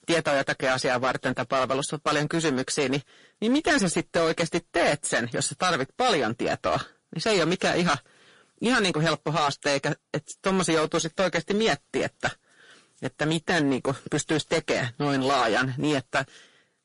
tietoa jotakin asiaa varten tai palvelussa paljon kysymyksiä, niin, niin, miten sä sitten oikeasti teet sen, jos sä tarvit paljon tietoa? Niin se ei ole mikään ihan, Ihan niin kuin helppo haaste, eikä joutuu joutuisi oikeasti miettiä, että, että miten niin kuin pystyisi tekemään noin laajan niin, että